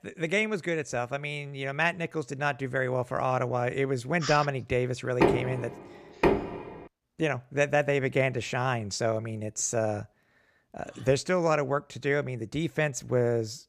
the game was good itself. I mean, you know, Matt Nichols did not do very well for Ottawa. It was when Dominic Davis really came in that you know that, that they began to shine so i mean it's uh, uh there's still a lot of work to do i mean the defense was